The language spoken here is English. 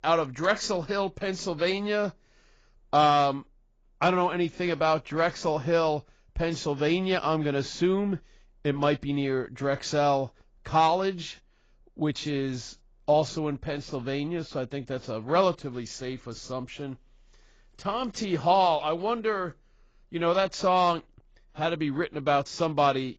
out of Drexel Hill, Pennsylvania. Um, I don't know anything about Drexel Hill, Pennsylvania. I'm going to assume it might be near Drexel College, which is also in pennsylvania, so i think that's a relatively safe assumption. tom t. hall, i wonder, you know, that song had to be written about somebody